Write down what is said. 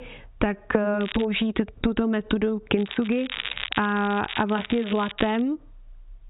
tak použijí tuto metodu kintsugi a, a vlastně zlatem,